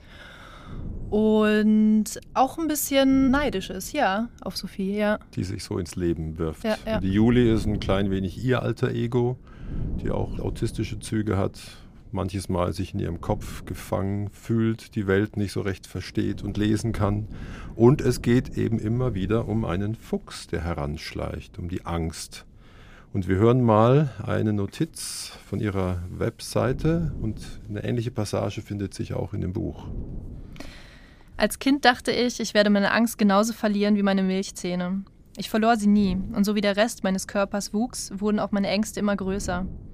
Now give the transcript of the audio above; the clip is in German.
und auch ein bisschen neidisch ist, ja, auf Sophie, ja. Die sich so ins Leben wirft. Ja, ja. Juli ist ein klein wenig ihr alter Ego, die auch autistische Züge hat manches Mal sich in ihrem Kopf gefangen fühlt, die Welt nicht so recht versteht und lesen kann. Und es geht eben immer wieder um einen Fuchs, der heranschleicht, um die Angst. Und wir hören mal eine Notiz von ihrer Webseite und eine ähnliche Passage findet sich auch in dem Buch. Als Kind dachte ich, ich werde meine Angst genauso verlieren wie meine Milchzähne. Ich verlor sie nie. Und so wie der Rest meines Körpers wuchs, wurden auch meine Ängste immer größer.